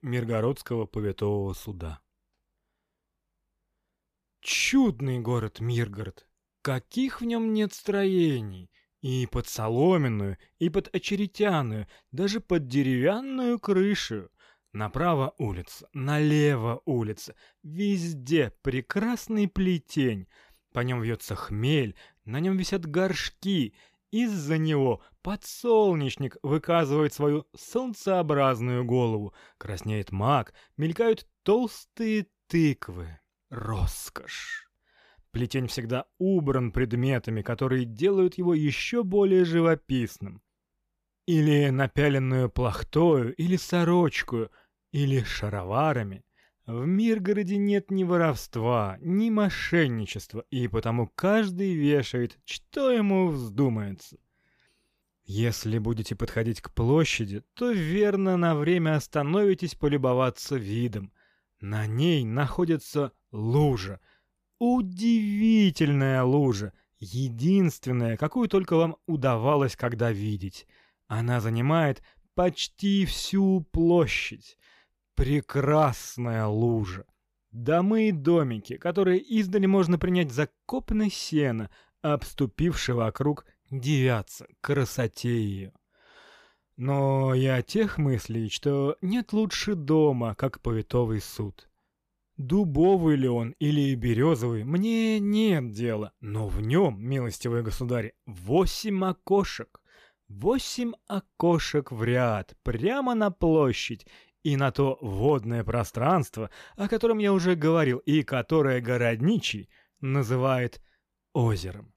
Миргородского поветового суда. Чудный город Миргород! Каких в нем нет строений! И под соломенную, и под очеретяную, даже под деревянную крышу! Направо улица, налево улица, везде прекрасный плетень! По нем вьется хмель, на нем висят горшки, из-за него подсолнечник выказывает свою солнцеобразную голову. Краснеет маг, мелькают толстые тыквы. Роскошь! Плетень всегда убран предметами, которые делают его еще более живописным. Или напяленную плахтою, или сорочку, или шароварами. В Миргороде нет ни воровства, ни мошенничества, и потому каждый вешает, что ему вздумается. Если будете подходить к площади, то верно на время остановитесь полюбоваться видом. На ней находится лужа. Удивительная лужа, единственная, какую только вам удавалось когда видеть. Она занимает почти всю площадь прекрасная лужа. Домы и домики, которые издали можно принять за копны сена, обступившего вокруг девятся красоте ее. Но я тех мыслей, что нет лучше дома, как повитовый суд. Дубовый ли он или березовый, мне нет дела, но в нем, милостивый государь, восемь окошек. Восемь окошек в ряд, прямо на площадь, и на то водное пространство, о котором я уже говорил и которое городничий называет озером.